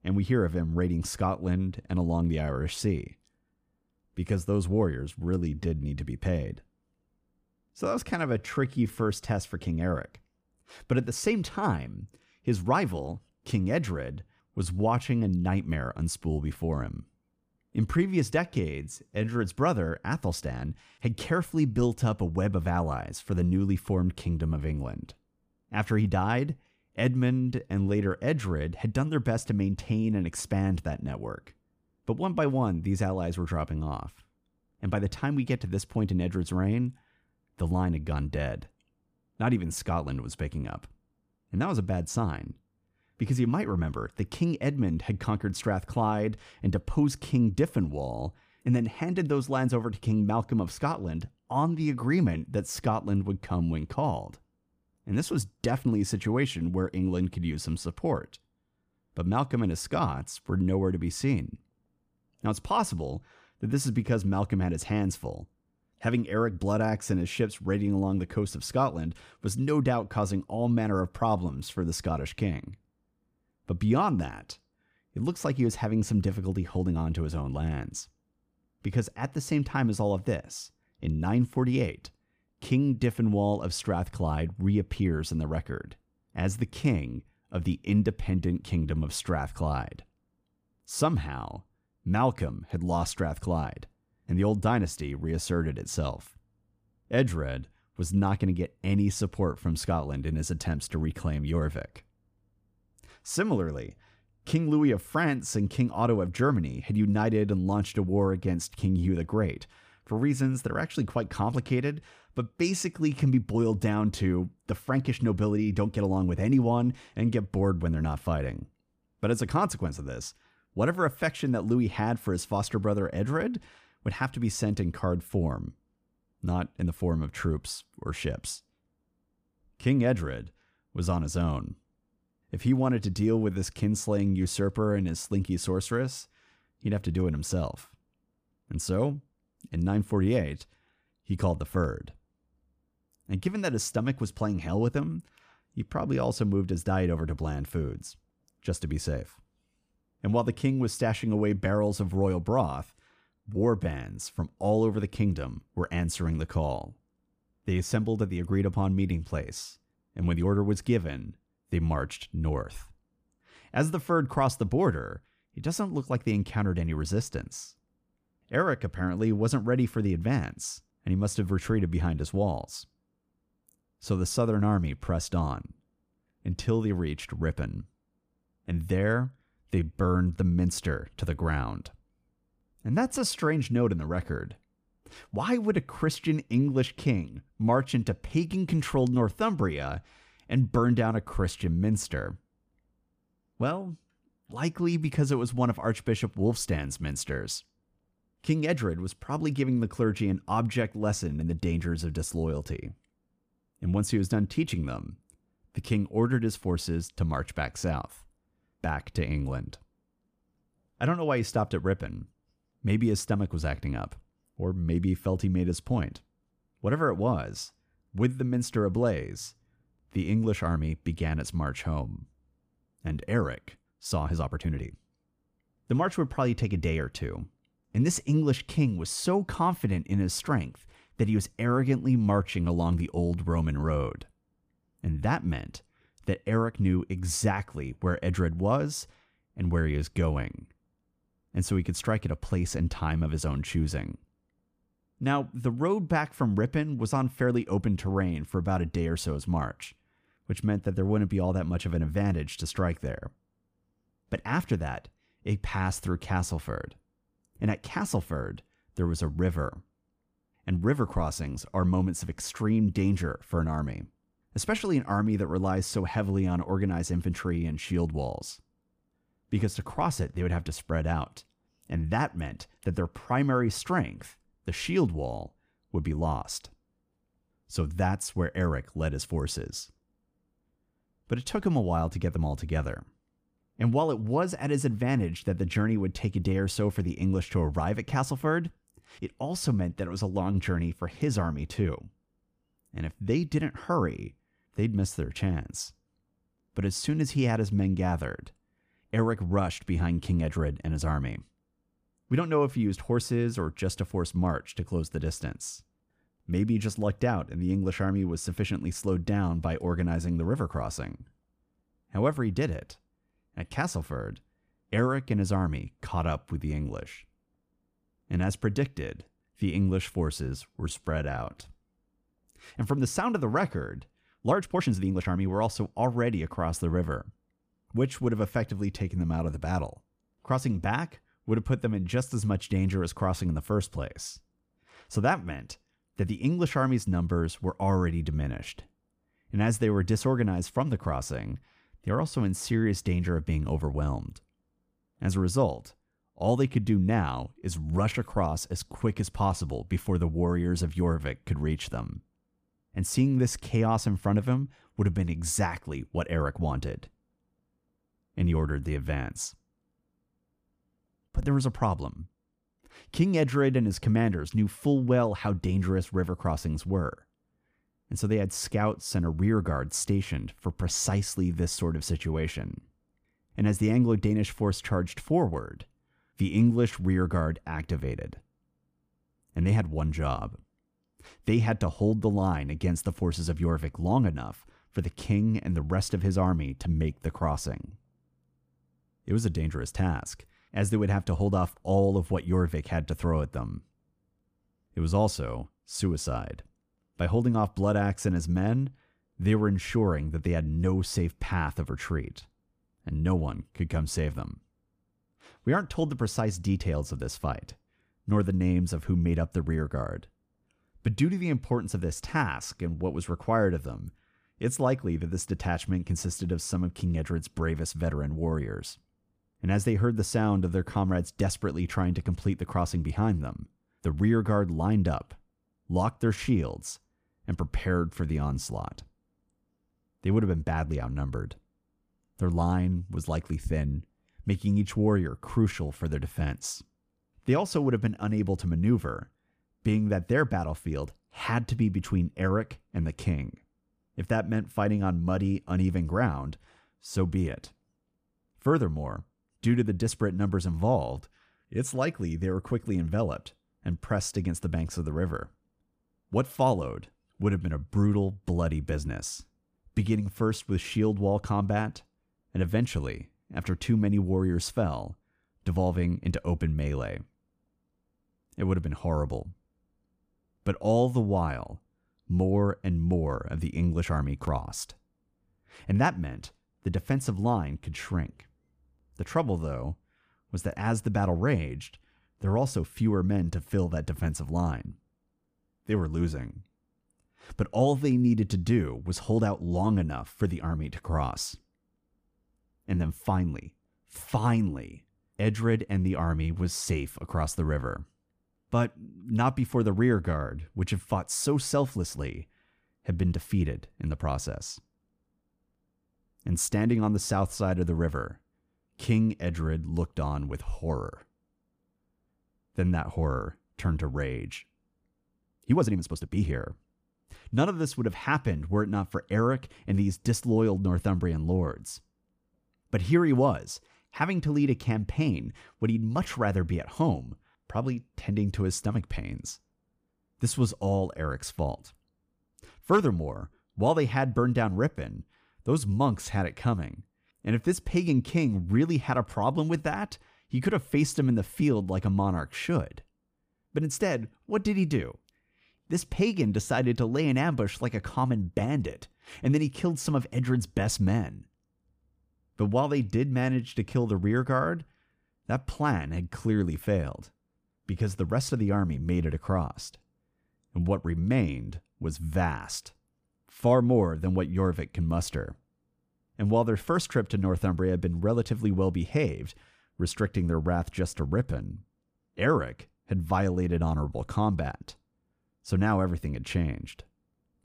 And we hear of him raiding Scotland and along the Irish Sea, because those warriors really did need to be paid. So that was kind of a tricky first test for King Eric. But at the same time, his rival. King Edred was watching a nightmare unspool before him. In previous decades, Edred's brother, Athelstan, had carefully built up a web of allies for the newly formed Kingdom of England. After he died, Edmund and later Edred had done their best to maintain and expand that network. But one by one, these allies were dropping off. And by the time we get to this point in Edred's reign, the line had gone dead. Not even Scotland was picking up. And that was a bad sign. Because you might remember that King Edmund had conquered Strathclyde and deposed King Diffinwall, and then handed those lands over to King Malcolm of Scotland on the agreement that Scotland would come when called. And this was definitely a situation where England could use some support. But Malcolm and his Scots were nowhere to be seen. Now, it's possible that this is because Malcolm had his hands full. Having Eric Bloodaxe and his ships raiding along the coast of Scotland was no doubt causing all manner of problems for the Scottish king. But beyond that, it looks like he was having some difficulty holding on to his own lands. Because at the same time as all of this, in 948, King Diffinwall of Strathclyde reappears in the record as the king of the independent kingdom of Strathclyde. Somehow, Malcolm had lost Strathclyde and the old dynasty reasserted itself. Edred was not going to get any support from Scotland in his attempts to reclaim Yorvik. Similarly, King Louis of France and King Otto of Germany had united and launched a war against King Hugh the Great for reasons that are actually quite complicated, but basically can be boiled down to the Frankish nobility don't get along with anyone and get bored when they're not fighting. But as a consequence of this, whatever affection that Louis had for his foster brother Edred would have to be sent in card form, not in the form of troops or ships. King Edred was on his own if he wanted to deal with this kinslaying usurper and his slinky sorceress, he'd have to do it himself. and so, in 948, he called the fird. and given that his stomach was playing hell with him, he probably also moved his diet over to bland foods, just to be safe. and while the king was stashing away barrels of royal broth, war bands from all over the kingdom were answering the call. they assembled at the agreed upon meeting place, and when the order was given. They marched north. As the Ferd crossed the border, it doesn't look like they encountered any resistance. Eric apparently wasn't ready for the advance, and he must have retreated behind his walls. So the southern army pressed on until they reached Ripon, and there they burned the Minster to the ground. And that's a strange note in the record. Why would a Christian English king march into pagan controlled Northumbria? And burned down a Christian minster. Well, likely because it was one of Archbishop Wolfstan's minsters. King Edred was probably giving the clergy an object lesson in the dangers of disloyalty. And once he was done teaching them, the king ordered his forces to march back south, back to England. I don't know why he stopped at Ripon. Maybe his stomach was acting up, or maybe he felt he made his point. Whatever it was, with the minster ablaze, the English army began its march home, and Eric saw his opportunity. The march would probably take a day or two, and this English king was so confident in his strength that he was arrogantly marching along the old Roman road. And that meant that Eric knew exactly where Edred was and where he was going, and so he could strike at a place and time of his own choosing. Now, the road back from Ripon was on fairly open terrain for about a day or so's march, which meant that there wouldn't be all that much of an advantage to strike there. But after that, it passed through Castleford. And at Castleford, there was a river. And river crossings are moments of extreme danger for an army, especially an army that relies so heavily on organized infantry and shield walls. Because to cross it, they would have to spread out. And that meant that their primary strength. The shield wall would be lost. So that's where Eric led his forces. But it took him a while to get them all together. And while it was at his advantage that the journey would take a day or so for the English to arrive at Castleford, it also meant that it was a long journey for his army, too. And if they didn't hurry, they'd miss their chance. But as soon as he had his men gathered, Eric rushed behind King Edred and his army. We don't know if he used horses or just a forced march to close the distance. Maybe he just lucked out and the English army was sufficiently slowed down by organizing the river crossing. However, he did it. At Castleford, Eric and his army caught up with the English. And as predicted, the English forces were spread out. And from the sound of the record, large portions of the English army were also already across the river, which would have effectively taken them out of the battle, crossing back. Would have put them in just as much danger as crossing in the first place. So that meant that the English army's numbers were already diminished. And as they were disorganized from the crossing, they were also in serious danger of being overwhelmed. As a result, all they could do now is rush across as quick as possible before the warriors of Jorvik could reach them. And seeing this chaos in front of him would have been exactly what Eric wanted. And he ordered the advance. But there was a problem. King Edred and his commanders knew full well how dangerous river crossings were, and so they had scouts and a rearguard stationed for precisely this sort of situation. And as the Anglo Danish force charged forward, the English rearguard activated. And they had one job they had to hold the line against the forces of Jorvik long enough for the king and the rest of his army to make the crossing. It was a dangerous task. As they would have to hold off all of what Jorvik had to throw at them. It was also suicide. By holding off Blood Bloodaxe and his men, they were ensuring that they had no safe path of retreat, and no one could come save them. We aren't told the precise details of this fight, nor the names of who made up the rearguard. But due to the importance of this task and what was required of them, it's likely that this detachment consisted of some of King Edred's bravest veteran warriors. And as they heard the sound of their comrades desperately trying to complete the crossing behind them, the rearguard lined up, locked their shields, and prepared for the onslaught. They would have been badly outnumbered. Their line was likely thin, making each warrior crucial for their defense. They also would have been unable to maneuver, being that their battlefield had to be between Eric and the king. If that meant fighting on muddy, uneven ground, so be it. Furthermore, Due to the disparate numbers involved, it's likely they were quickly enveloped and pressed against the banks of the river. What followed would have been a brutal, bloody business, beginning first with shield wall combat, and eventually, after too many warriors fell, devolving into open melee. It would have been horrible. But all the while, more and more of the English army crossed. And that meant the defensive line could shrink. The trouble, though, was that as the battle raged, there were also fewer men to fill that defensive line. They were losing. But all they needed to do was hold out long enough for the army to cross. And then finally, finally, Edred and the army was safe across the river. But not before the rearguard, which had fought so selflessly, had been defeated in the process. And standing on the south side of the river, King Edred looked on with horror. Then that horror turned to rage. He wasn't even supposed to be here. None of this would have happened were it not for Eric and these disloyal Northumbrian lords. But here he was, having to lead a campaign when he'd much rather be at home, probably tending to his stomach pains. This was all Eric's fault. Furthermore, while they had burned down Ripon, those monks had it coming. And if this pagan king really had a problem with that, he could have faced him in the field like a monarch should. But instead, what did he do? This pagan decided to lay an ambush like a common bandit, and then he killed some of Edred's best men. But while they did manage to kill the rearguard, that plan had clearly failed, because the rest of the army made it across. And what remained was vast, far more than what Jorvik can muster. And while their first trip to Northumbria had been relatively well behaved, restricting their wrath just to Ripon, Eric had violated honorable combat. So now everything had changed.